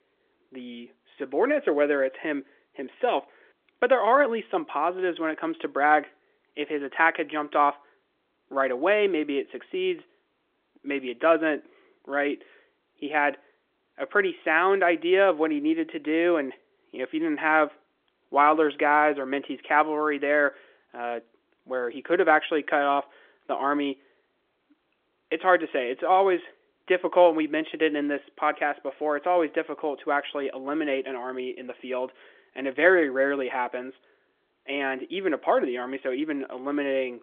the subordinates or whether it's him himself. But there are at least some positives when it comes to Bragg. If his attack had jumped off right away, maybe it succeeds. Maybe it doesn't. Right? He had a pretty sound idea of what he needed to do and. You know, if you didn't have Wilder's guys or Minty's cavalry there, uh, where he could have actually cut off the army, it's hard to say. It's always difficult, and we mentioned it in this podcast before, it's always difficult to actually eliminate an army in the field, and it very rarely happens, and even a part of the army, so even eliminating